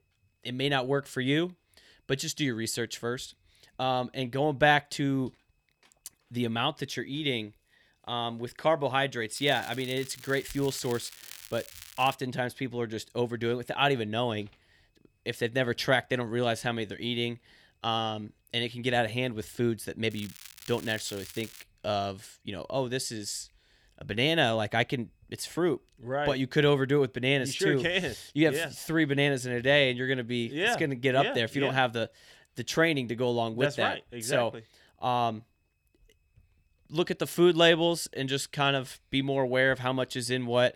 it may not work for you but just do your research first um, and going back to the amount that you're eating um, with carbohydrates yeah i mean it's a great fuel source but oftentimes people are just overdoing it without even knowing if they've never tracked they don't realize how many they're eating um, and it can get out of hand with foods that maybe you don't necessarily think of you know oh this is a banana like i can it's fruit right but you could overdo it with bananas you too sure can. you have yeah. three bananas in a day and you're gonna be yeah. it's gonna get yeah. up there if you yeah. don't have the the training to go along with That's that right. exactly. so um Look at the food labels and just kind of be more aware of how much is in what,